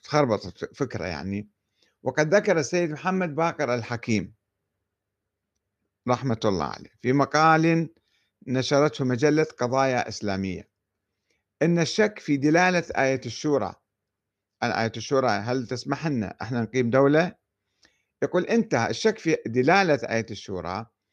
فكرة يعني وقد ذكر السيد محمد باكر الحكيم رحمة الله عليه، في مقال نشرته مجلة قضايا إسلامية، إن الشك في دلالة آية الشورى، آية الشورى هل تسمح لنا احنا نقيم دولة؟ يقول انتهى الشك في دلالة آية الشورى